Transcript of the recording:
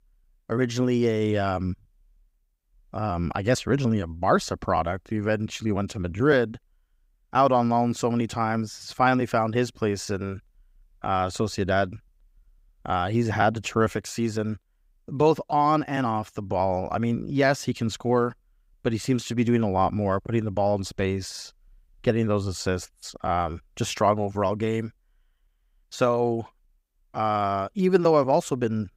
Originally a, um, um, I guess originally a Barca product, he eventually went to Madrid, out on loan so many times. Finally found his place in uh, Sociedad. Uh, he's had a terrific season, both on and off the ball. I mean, yes, he can score, but he seems to be doing a lot more, putting the ball in space, getting those assists. Um, just strong overall game. So, uh, even though I've also been